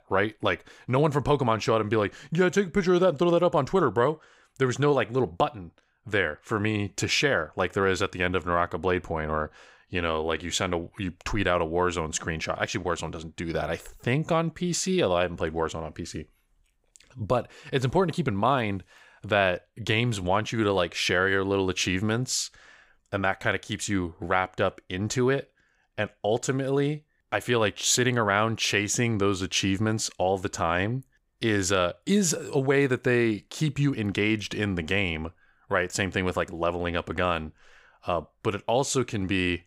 right? Like, no one from Pokemon showed up and be like, Yeah, take a picture of that and throw that up on Twitter, bro. There was no like little button there for me to share, like there is at the end of Naraka Blade Point, or you know, like you send a you tweet out a Warzone screenshot. Actually, Warzone doesn't do that, I think, on PC, although I haven't played Warzone on PC. But it's important to keep in mind that games want you to like share your little achievements and that kind of keeps you wrapped up into it. And ultimately, I feel like sitting around chasing those achievements all the time is a uh, is a way that they keep you engaged in the game, right? Same thing with like leveling up a gun, uh, but it also can be